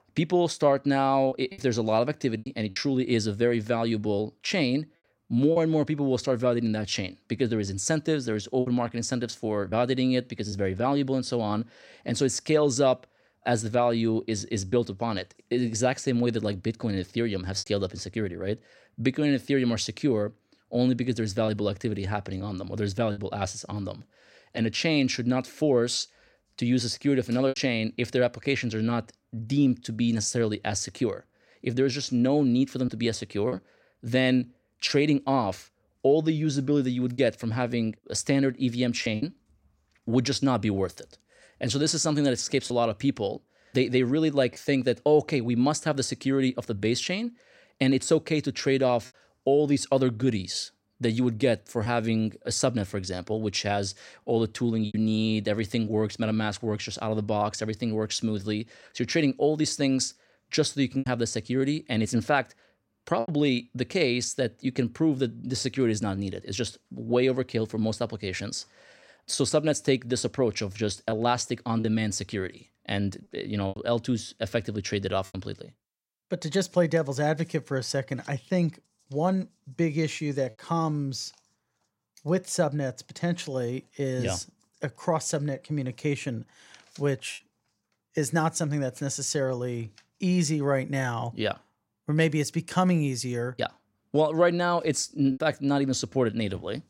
people start now. If there's a lot of activity and it truly is a very valuable chain. More and more people will start validating that chain because there is incentives, there is open market incentives for validating it because it's very valuable and so on. And so it scales up as the value is, is built upon it. It's the exact same way that like Bitcoin and Ethereum have scaled up in security, right? Bitcoin and Ethereum are secure only because there's valuable activity happening on them or there's valuable assets on them. And a chain should not force to use the security of another chain if their applications are not deemed to be necessarily as secure. If there's just no need for them to be as secure, then Trading off all the usability that you would get from having a standard EVM chain would just not be worth it. And so this is something that escapes a lot of people. They, they really like think that oh, okay, we must have the security of the base chain, and it's okay to trade off all these other goodies that you would get for having a subnet, for example, which has all the tooling you need, everything works, Metamask works just out of the box, everything works smoothly. So you're trading all these things just so you can have the security. and it's in fact, Probably the case that you can prove that the security is not needed. It's just way overkill for most applications. So subnets take this approach of just elastic on-demand security, and you know L2s effectively trade it off completely. But to just play devil's advocate for a second, I think one big issue that comes with subnets potentially is yeah. across subnet communication, which is not something that's necessarily easy right now. Yeah. Or maybe it's becoming easier. Yeah. Well, right now, it's in fact not even supported natively.